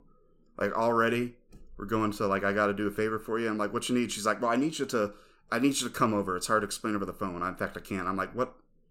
Like, already? We're going to, like, I gotta do a favor for you? I'm like, what you need? She's like, well, I need you to, I need you to come over. It's hard to explain over the phone. In fact, I can't. I'm like, what?